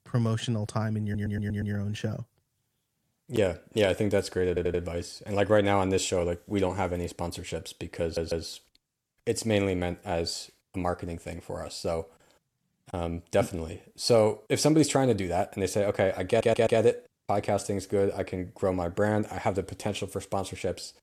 promotional time in your own show. Yeah. Yeah. I think that's great advice. And like right now on this show, like we don't have any sponsorships because it's mainly meant as a marketing thing for us. So, um, definitely. Mm-hmm. So, if somebody's trying to do that and they say, okay, I get it. Podcasting is good. I can grow my brand. I have the potential for sponsorships.